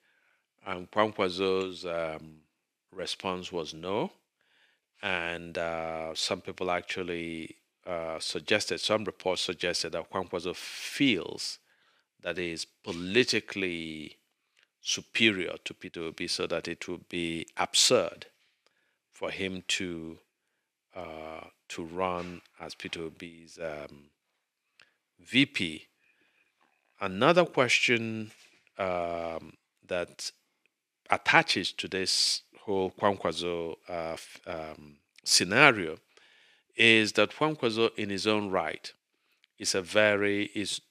And Kwan Kwazo's um, Response was no, and uh, some people actually uh, suggested. Some reports suggested that Quanposo feels that he is politically superior to Peter Obi, so that it would be absurd for him to uh, to run as Peter Obi's um, VP. Another question um, that attaches to this. Whole Quazzo, uh, um scenario is that Quamquazzo, in his own right, is a very